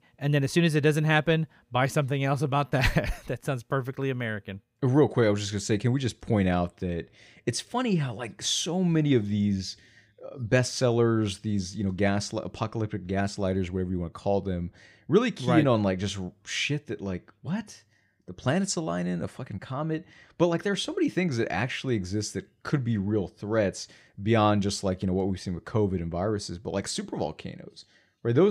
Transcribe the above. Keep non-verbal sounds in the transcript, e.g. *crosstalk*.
and then as soon as it doesn't happen, buy something else about that. *laughs* that sounds perfectly American. Real quick, I was just gonna say, can we just point out that it's funny how like so many of these best uh, bestsellers, these you know gas apocalyptic gaslighters, whatever you want to call them, really keen right. on like just shit that like what. The planets align in a fucking comet. But like, there are so many things that actually exist that could be real threats beyond just like, you know, what we've seen with COVID and viruses, but like super volcanoes, right?